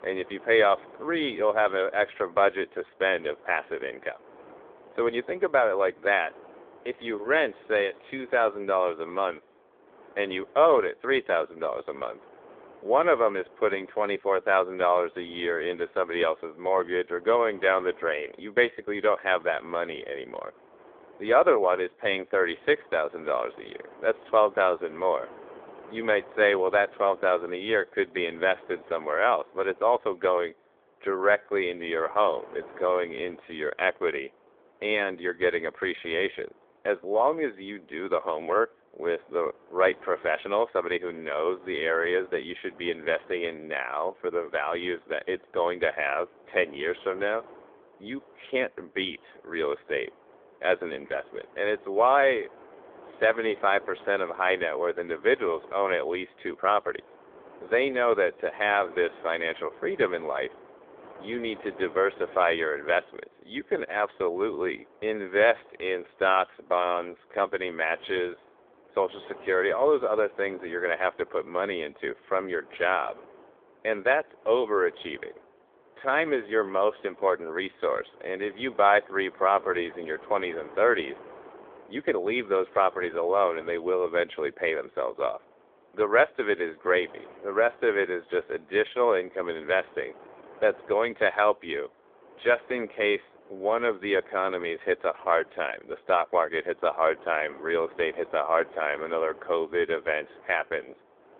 And if you pay off three, you'll have an extra budget to spend of passive income. So, when you think about it like that, if you rent, say, at $2,000 a month and you owed it $3,000 a month, one of them is putting $24,000 a year into somebody else's mortgage or going down the drain. You basically don't have that money anymore. The other one is paying $36,000 a year. That's $12,000 more. You might say, well, that $12,000 a year could be invested somewhere else, but it's also going directly into your home, it's going into your equity. And you're getting appreciation. As long as you do the homework with the right professional, somebody who knows the areas that you should be investing in now for the values that it's going to have 10 years from now, you can't beat real estate as an investment. And it's why 75% of high net worth individuals own at least two properties. They know that to have this financial freedom in life, you need to diversify your investments. You can absolutely invest in stocks, bonds, company matches, social security, all those other things that you're going to have to put money into from your job. And that's overachieving. Time is your most important resource. And if you buy three properties in your 20s and 30s, you can leave those properties alone and they will eventually pay themselves off. The rest of it is gravy, the rest of it is just additional income and investing. That's going to help you just in case one of the economies hits a hard time. The stock market hits a hard time, real estate hits a hard time, another COVID event happens.